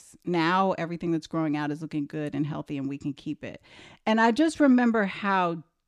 Now, everything that's growing out is looking good and healthy and we can keep it. And I just remember how